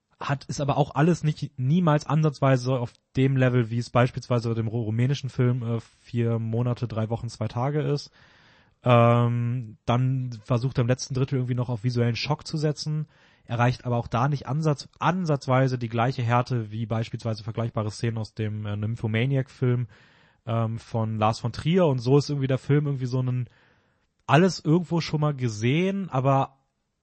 hat ist aber auch alles nicht niemals ansatzweise auf dem Level wie es beispielsweise bei dem rumänischen Film äh, vier Monate drei Wochen zwei Tage ist ähm, dann versucht er im letzten Drittel irgendwie noch auf visuellen Schock zu setzen erreicht aber auch da nicht ansatz, ansatzweise die gleiche Härte wie beispielsweise vergleichbare Szenen aus dem äh, Nymphomaniac Film von Lars von Trier und so ist irgendwie der Film irgendwie so ein, alles irgendwo schon mal gesehen, aber